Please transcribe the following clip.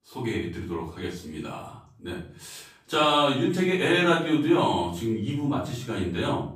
소개해 드리도록 하겠습니다. 네, 자, 윤택의 에 라디오도요. 지금 2부 마칠 시간인데요.